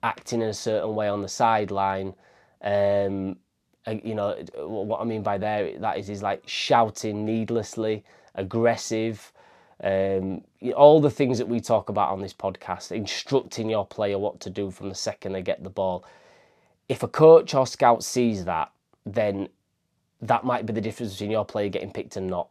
acting in a certain way on the sideline. Um, you know what I mean by there? That is, is like shouting needlessly, aggressive, um, all the things that we talk about on this podcast. Instructing your player what to do from the second they get the ball. If a coach or scout sees that, then that might be the difference between your player getting picked and not.